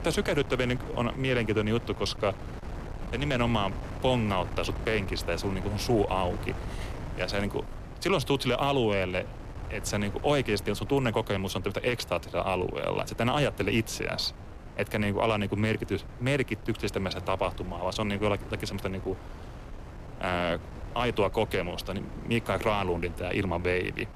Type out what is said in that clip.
tämä sykähdyttävin on mielenkiintoinen juttu, koska se nimenomaan pongauttaa sut penkistä ja sun, niin kuin sun suu auki. Ja se, niin kuin, silloin sä tuut sille alueelle, että se, niin kuin oikeasti että sun tunnen kokemus on tämmöistä ekstaattisella alueella. Että sä ajattele itseäsi, etkä niin kuin, ala niin merkityksestä tapahtumaa, vaan se on niin kuin, jotakin semmoista niin kuin, Ää, aitoa kokemusta, niin Mika Granlundin tämä Ilman veivi.